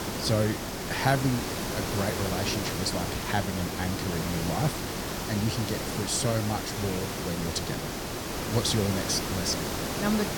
So, having a great relationship is like having an anchor in your life, and you can get through so much more when you're together. What's your next lesson? Number